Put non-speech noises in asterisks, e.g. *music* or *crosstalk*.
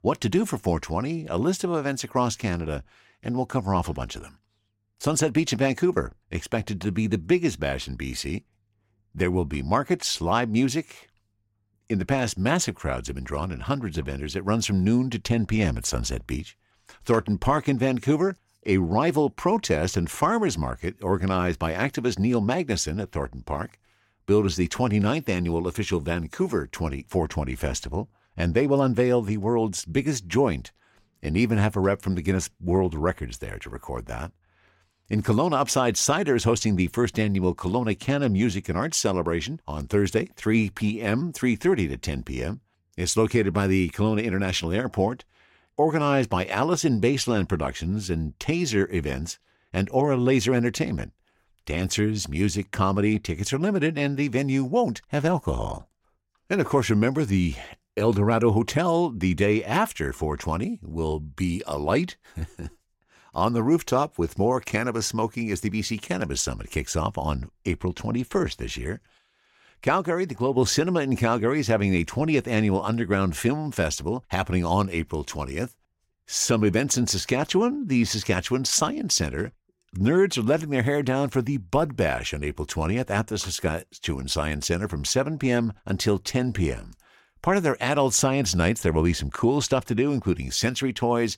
what to do for 420 a list of events across Canada and we'll cover off a bunch of them Sunset Beach in Vancouver expected to be the biggest bash in BC there will be markets live music in the past massive crowds have been drawn and hundreds of vendors it runs from noon to 10 p.m. at Sunset Beach Thornton Park in Vancouver a rival protest and farmer's market organized by activist Neil Magnuson at Thornton Park, billed as the 29th annual official Vancouver twenty four hundred twenty Festival, and they will unveil the world's biggest joint and even have a rep from the Guinness World Records there to record that. In Kelowna, Upside Cider is hosting the first annual Kelowna Canna Music and Arts Celebration on Thursday, 3 p.m., 3.30 to 10 p.m. It's located by the Kelowna International Airport. Organized by Alice in Baseland Productions and Taser Events and Aura Laser Entertainment. Dancers, music, comedy, tickets are limited and the venue won't have alcohol. And of course, remember the El Dorado Hotel the day after 420 will be a light *laughs* on the rooftop with more cannabis smoking as the BC Cannabis Summit kicks off on April 21st this year. Calgary, the global cinema in Calgary, is having a 20th annual underground film festival happening on April 20th. Some events in Saskatchewan, the Saskatchewan Science Center. Nerds are letting their hair down for the Bud Bash on April 20th at the Saskatchewan Science Center from 7 p.m. until 10 p.m. Part of their adult science nights, there will be some cool stuff to do, including sensory toys